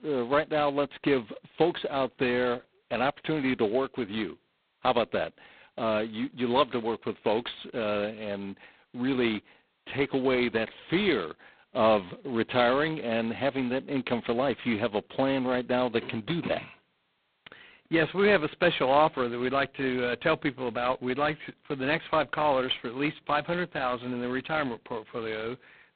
uh, right now, let's give folks out there an opportunity to work with you. How about that? Uh, you, you love to work with folks uh, and really take away that fear of retiring and having that income for life. You have a plan right now that can do that. Yes, we have a special offer that we'd like to uh, tell people about. We'd like to, for the next five callers, for at least five hundred thousand in their retirement portfolio,